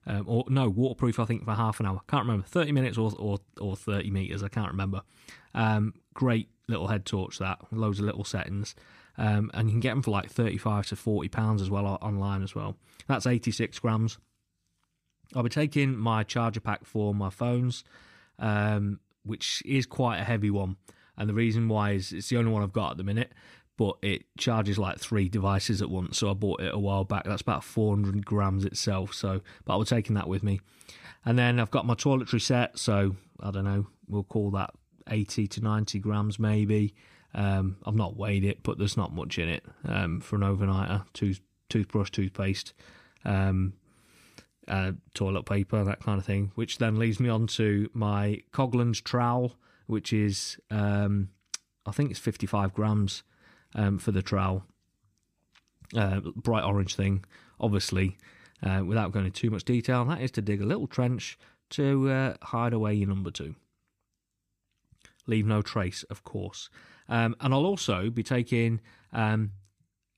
um, or no waterproof i think for half an hour can't remember 30 minutes or, or, or 30 meters i can't remember um, great little head torch that loads of little settings um, and you can get them for like 35 to 40 pounds as well online as well that's 86 grams i'll be taking my charger pack for my phones um, which is quite a heavy one and the reason why is it's the only one i've got at the minute but it charges like three devices at once. So I bought it a while back. That's about 400 grams itself. So, but I was taking that with me. And then I've got my toiletry set. So I don't know, we'll call that 80 to 90 grams maybe. Um, I've not weighed it, but there's not much in it um, for an overnighter tooth, toothbrush, toothpaste, um, uh, toilet paper, that kind of thing. Which then leads me on to my Cogland's trowel, which is, um, I think it's 55 grams. Um, for the trowel uh, bright orange thing obviously uh, without going into too much detail and that is to dig a little trench to uh, hide away your number two leave no trace of course um, and i'll also be taking um,